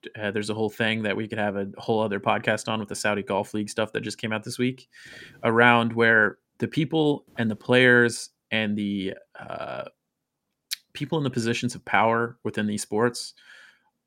there's a whole thing that we could have a whole other podcast on with the saudi golf league stuff that just came out this week around where the people and the players and the uh, people in the positions of power within these sports